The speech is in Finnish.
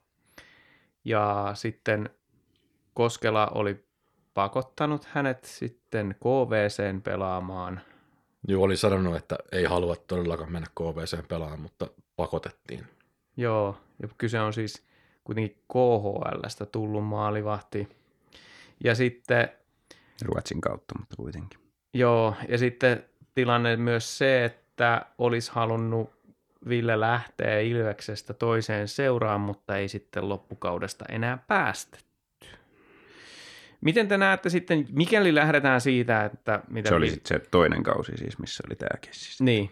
Ja sitten Koskela oli pakottanut hänet sitten KVC pelaamaan. Joo, oli sanonut, että ei halua todellakaan mennä KVC pelaamaan, mutta pakotettiin. Joo, ja kyse on siis kuitenkin KHLstä tullut maalivahti. Ja sitten... Ruotsin kautta, mutta kuitenkin. Joo, ja sitten tilanne myös se, että että olisi halunnut Ville lähteä Ilveksestä toiseen seuraan, mutta ei sitten loppukaudesta enää päästetty. Miten te näette sitten, mikäli lähdetään siitä, että... Mitä... Se oli se toinen kausi siis, missä oli tämäkin siis. Että... Niin,